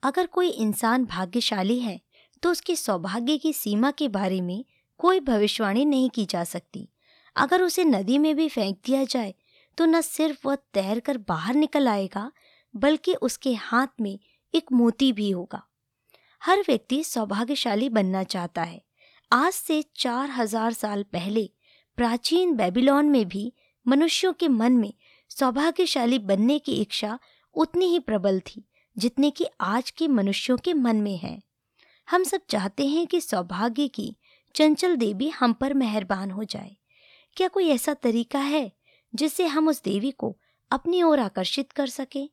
अगर कोई इंसान भाग्यशाली है तो उसकी सौभाग्य की सीमा के बारे में कोई भविष्यवाणी नहीं की जा सकती अगर उसे नदी में भी फेंक दिया जाए तो न सिर्फ वह तैर बाहर निकल आएगा बल्कि उसके हाथ में एक मोती भी होगा हर व्यक्ति सौभाग्यशाली बनना चाहता है आज से चार हजार साल पहले प्राचीन बेबीलोन में भी मनुष्यों के मन में सौभाग्यशाली बनने की इच्छा उतनी ही प्रबल थी जितने की आज के मनुष्यों के मन में है हम सब चाहते हैं कि सौभाग्य की चंचल देवी हम पर मेहरबान हो जाए क्या कोई ऐसा तरीका है जिससे हम उस देवी को अपनी ओर आकर्षित कर सके